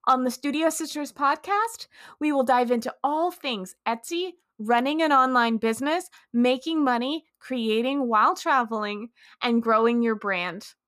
On the Studio Sisters Podcast, we will dive into all things Etsy. Running an online business, making money, creating while traveling, and growing your brand.